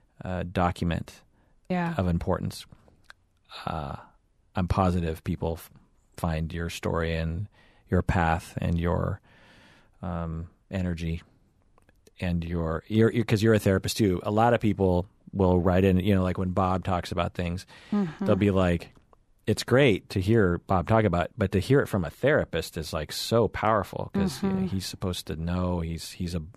uh, document yeah. of importance, uh, I'm positive people find your story and your path and your um, energy and your. Because you're, you're, you're a therapist too. A lot of people. Will write in, you know, like when Bob talks about things, mm-hmm. they'll be like, "It's great to hear Bob talk about," it, but to hear it from a therapist is like so powerful because mm-hmm. you know, he's supposed to know he's he's a